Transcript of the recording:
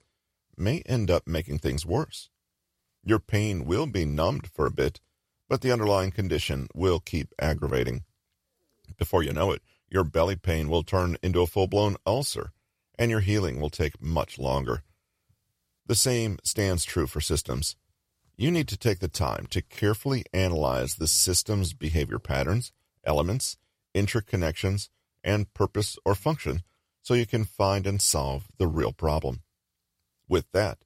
may end up making things worse. Your pain will be numbed for a bit. But the underlying condition will keep aggravating. Before you know it, your belly pain will turn into a full blown ulcer, and your healing will take much longer. The same stands true for systems. You need to take the time to carefully analyze the system's behavior patterns, elements, interconnections, and purpose or function so you can find and solve the real problem. With that,